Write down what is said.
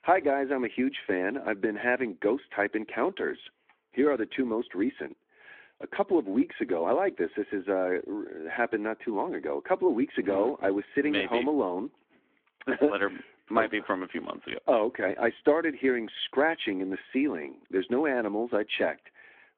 Hi, guys. I'm a huge fan. I've been having ghost type encounters. Here are the two most recent. A couple of weeks ago, I like this. This is uh, happened not too long ago. A couple of weeks ago, mm-hmm. I was sitting Maybe. at home alone. this letter might be from a few months ago. Oh, okay. I started hearing scratching in the ceiling. There's no animals, I checked.